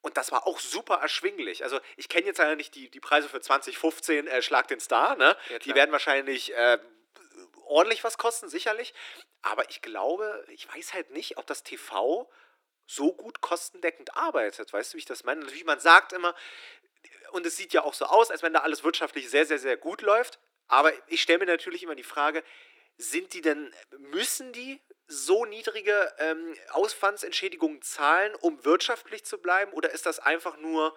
Und das war auch super erschwinglich. Also, ich kenne jetzt halt nicht die, die Preise für 2015 äh, schlag den Star, ne? Ja, die werden wahrscheinlich äh, ordentlich was kosten, sicherlich. Aber ich glaube, ich weiß halt nicht, ob das TV so gut kostendeckend arbeitet, weißt du, wie ich das meine? Natürlich, man sagt immer. Und es sieht ja auch so aus, als wenn da alles wirtschaftlich sehr, sehr, sehr gut läuft. Aber ich stelle mir natürlich immer die Frage, sind die denn müssen die so niedrige ähm, Auswandsentschädigungen zahlen, um wirtschaftlich zu bleiben? Oder ist das einfach nur,